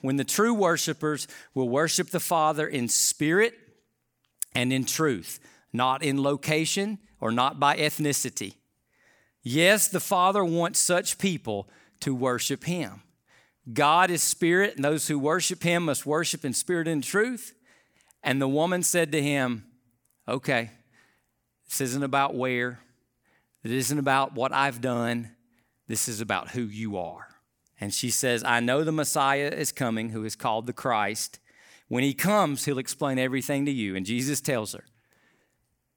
when the true worshipers will worship the Father in spirit and in truth, not in location or not by ethnicity. Yes, the Father wants such people to worship Him. God is spirit, and those who worship Him must worship in spirit and truth. And the woman said to him, Okay. This isn't about where. It isn't about what I've done. This is about who you are. And she says, I know the Messiah is coming who is called the Christ. When he comes, he'll explain everything to you. And Jesus tells her,